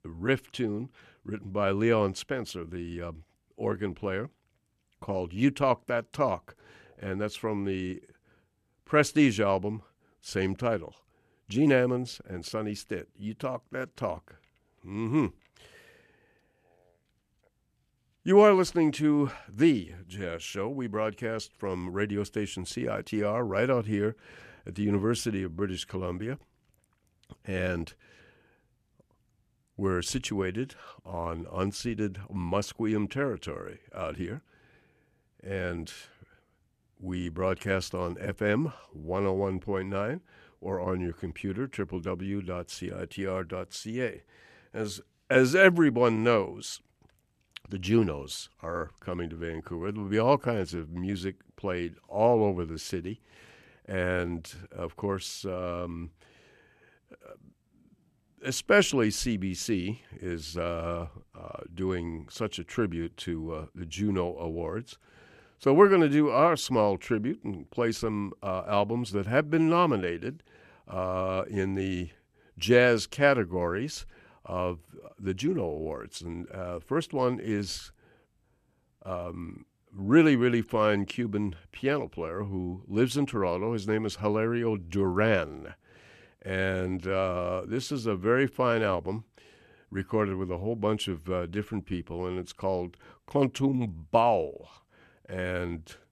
the riff tune written by Leon Spencer, the uh, organ player, called You Talk That Talk. And that's from the Prestige album, same title Gene Ammons and Sonny Stitt. You Talk That Talk. hmm. You are listening to the jazz show. We broadcast from radio station CITR right out here at the University of British Columbia. And we're situated on unceded Musqueam territory out here, and we broadcast on FM 101.9 or on your computer, www.citr.ca. As, as everyone knows, the Junos are coming to Vancouver. There will be all kinds of music played all over the city, and of course, um, Especially CBC is uh, uh, doing such a tribute to uh, the Juno Awards. So, we're going to do our small tribute and play some uh, albums that have been nominated uh, in the jazz categories of the Juno Awards. And the uh, first one is a um, really, really fine Cuban piano player who lives in Toronto. His name is Hilario Duran. And uh, this is a very fine album recorded with a whole bunch of uh, different people, and it's called Quantum Bow." And